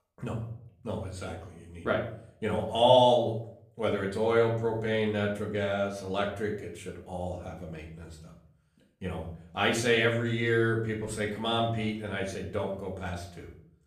No. No, exactly. You need right. You know, all whether it's oil, propane, natural gas, electric, it should all have a maintenance done. You know, I say every year. People say, "Come on, Pete," and I say, "Don't go past two.